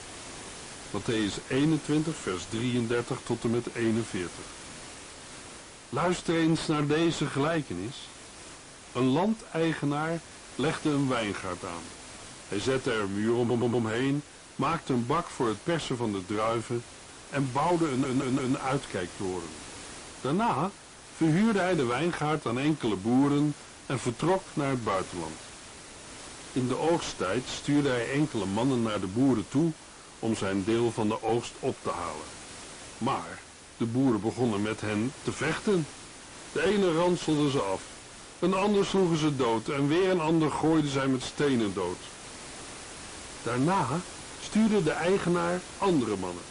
Matthäus 21, vers 33 tot en met 41. Luister eens naar deze gelijkenis. Een landeigenaar legde een wijngaard aan. Hij zette er een muur omheen, maakte een bak voor het persen van de druiven en bouwde een uitkijktoren. Daarna verhuurde hij de wijngaard aan enkele boeren en vertrok naar het buitenland. In de oogsttijd stuurde hij enkele mannen naar de boeren toe om zijn deel van de oogst op te halen. Maar de boeren begonnen met hen te vechten. De ene ranselde ze af, een ander sloegen ze dood en weer een ander gooide zij met stenen dood. Daarna stuurde de eigenaar andere mannen,